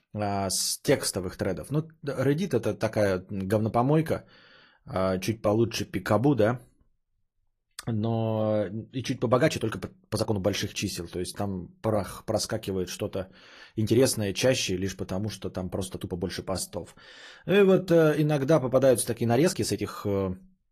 с текстовых тредов. Ну, Reddit это такая говнопомойка, чуть получше пикабу, да, но и чуть побогаче только по закону больших чисел, то есть там прах проскакивает что-то интересное чаще, лишь потому что там просто тупо больше постов. Ну и вот иногда попадаются такие нарезки с этих